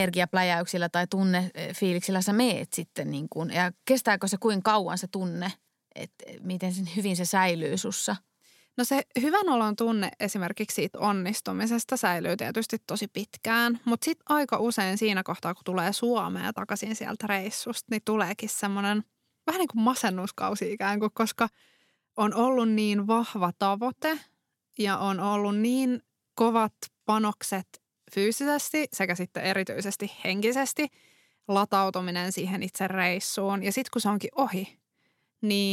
tai tunnefiiliksillä sä meet sitten niin kuin, ja kestääkö se kuin kauan se tunne, että miten hyvin se säilyy sussa? No se hyvän olon tunne esimerkiksi siitä onnistumisesta säilyy tietysti tosi pitkään, mutta sitten aika usein siinä kohtaa, kun tulee Suomea takaisin sieltä reissusta, niin tuleekin semmoinen vähän niin kuin masennuskausi ikään kuin, koska on ollut niin vahva tavoite ja on ollut niin kovat panokset fyysisesti sekä sitten erityisesti henkisesti latautuminen siihen itse reissuun. Ja sitten kun se onkin ohi,